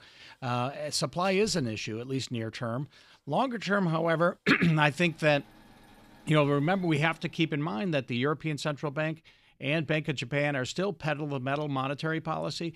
supply is an issue, at least near term. Longer term, however, I think that. You know, remember, we have to keep in mind that the European Central Bank and Bank of Japan are still pedal of metal monetary policy.